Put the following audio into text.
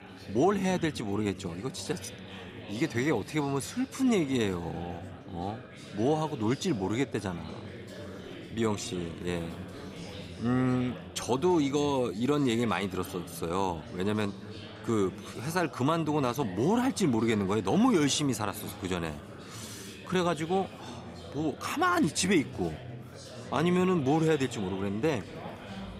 뭘 해야 될지 모르겠죠. 이거 진짜 이게 되게 어떻게 보면 슬픈 얘기예요. 어? 뭐 하고 놀질 모르겠대잖아, 미영 씨. 예. 음~ 저도 이거 이런 얘기 많이 들었었어요 왜냐면 그 회사를 그만두고 나서 뭘 할지 모르겠는 거예요 너무 열심히 살았어서 그전에 그래 가지고 뭐 가만히 집에 있고 아니면은 뭘 해야 될지 모르고 그는데